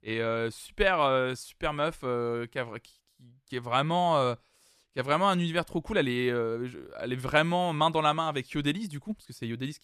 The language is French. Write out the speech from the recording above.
et euh, super euh, super meuf euh, qui, a, qui, qui, qui est vraiment euh, qui a vraiment un univers trop cool. Elle est, euh, je, elle est vraiment main dans la main avec Yodelis du coup parce que c'est Yodelis